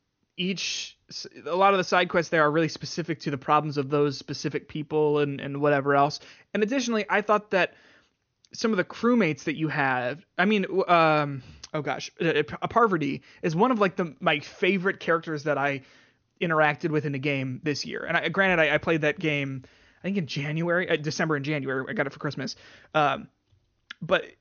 each a lot of the side quests there are really specific to the problems of those specific people and and whatever else. And additionally, I thought that some of the crewmates that you have, I mean. Um, Oh gosh, a, a poverty is one of like the my favorite characters that I interacted with in a game this year. And I, granted, I, I played that game I think in January, December and January. I got it for Christmas. Um, but